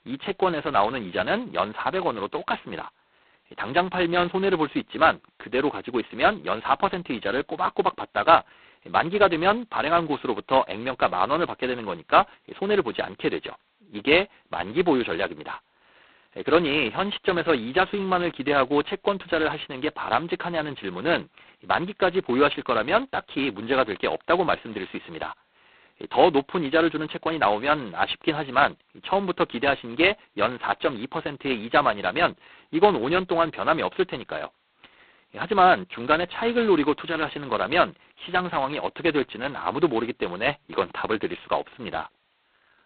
이 채권에서 나오는 이자는 연 400원으로 똑같습니다. 당장 팔면 손해를 볼수 있지만 그대로 가지고 있으면 연4% 이자를 꼬박꼬박 받다가 만기가 되면 발행한 곳으로부터 액면가 만원을 받게 되는 거니까 손해를 보지 않게 되죠. 이게 만기 보유 전략입니다. 그러니 현 시점에서 이자 수익만을 기대하고 채권 투자를 하시는 게 바람직하냐는 질문은 만기까지 보유하실 거라면 딱히 문제가 될게 없다고 말씀드릴 수 있습니다. 더 높은 이자를 주는 채권이 나오면 아쉽긴 하지만 처음부터 기대하신 게연 4.2%의 이자만이라면 이건 5년 동안 변함이 없을 테니까요. 하지만 중간에 차익을 노리고 투자를 하시는 거라면 시장 상황이 어떻게 될지는 아무도 모르기 때문에 이건 답을 드릴 수가 없습니다.